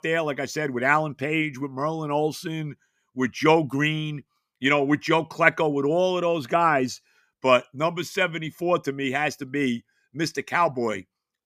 there, like I said, with Alan Page, with Merlin Olsen, with Joe Green, you know, with Joe Klecko, with all of those guys. But number 74 to me has to be Mr. Cowboy,